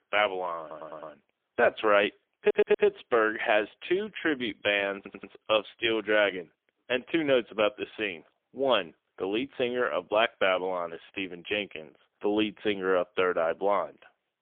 babylon that's right pittsburgh has two tribute bands of steel dragon and two notes about this scene one the lead singer of black babylon is stephen jenkins the lead singer of third eye blind